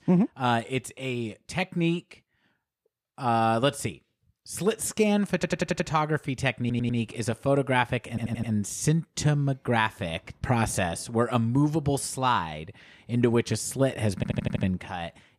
uh, It's a technique uh, let's see slit scan photography technique is a photographic and symptomographic process where a movable slide into which a slit has been cut